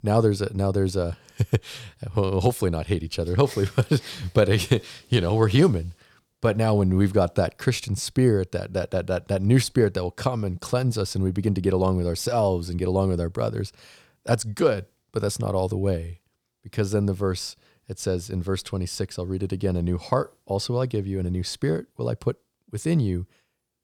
now there's a now there's a hopefully not hate each other hopefully but you know we're human but now when we've got that christian spirit that that, that that that new spirit that will come and cleanse us and we begin to get along with ourselves and get along with our brothers that's good but that's not all the way. Because then the verse, it says in verse 26, I'll read it again a new heart also will I give you, and a new spirit will I put within you.